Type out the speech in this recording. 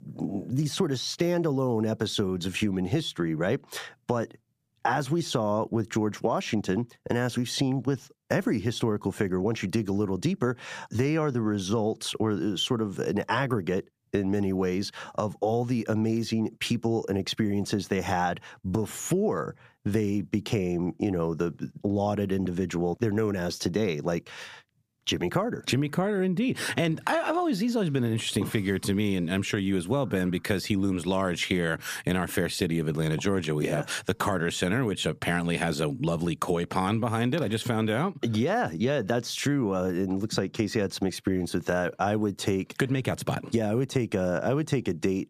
these sort of standalone episodes of human history, right? But as we saw with George Washington, and as we've seen with every historical figure, once you dig a little deeper, they are the results or sort of an aggregate in many ways of all the amazing people and experiences they had before they became, you know, the lauded individual they're known as today. Like, Jimmy Carter. Jimmy Carter, indeed, and I've always—he's always been an interesting figure to me, and I'm sure you as well, Ben, because he looms large here in our fair city of Atlanta, Georgia. We yeah. have the Carter Center, which apparently has a lovely koi pond behind it. I just found out. Yeah, yeah, that's true. Uh, it looks like Casey had some experience with that. I would take good makeout spot. Yeah, I would take a. I would take a date